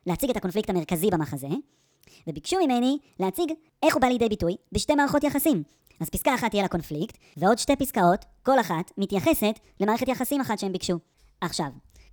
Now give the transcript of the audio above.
להציג את הקונפליקט המרכזי במחזה, וביקשו ממני להציג איך הוא בא לידי ביטוי בשתי מערכות יחסים. אז פסקה אחת תהיה לה קונפליקט, ועוד שתי פסקאות, כל אחת, מתייחסת למערכת יחסים אחת שהם ביקשו. עכשיו,